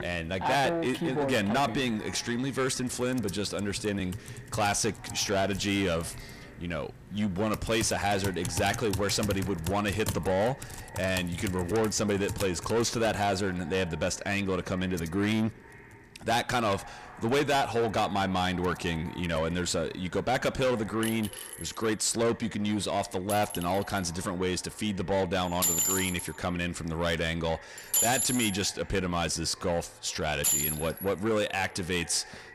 And, like that, it, it, again, not being extremely versed in Flynn, but just understanding classic strategy of, you know, you want to place a hazard exactly where somebody would want to hit the ball. And you can reward somebody that plays close to that hazard and they have the best angle to come into the green. That kind of the way that hole got my mind working, you know, and there's a you go back uphill to the green, there's great slope you can use off the left and all kinds of different ways to feed the ball down onto the green if you're coming in from the right angle. That to me just epitomizes golf strategy and what what really activates